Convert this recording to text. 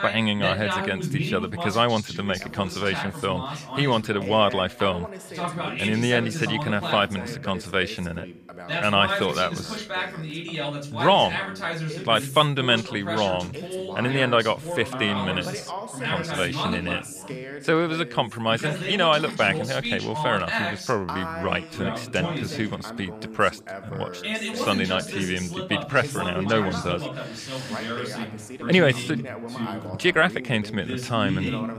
banging our heads against each other because i wanted to make a conservation film. he wanted a wildlife film. and in the end, he said, you can have five minutes of conservation in it. and i thought that was wrong, like fundamentally wrong. And in the end, I got 15 minutes conservation in it. So it was a compromise. And, you know, I look back and think, okay, well, fair enough. He was probably right to an extent because who wants to be depressed and watch Sunday night TV and be depressed for an hour? No one does. Anyway, so Geographic came to me at the time. And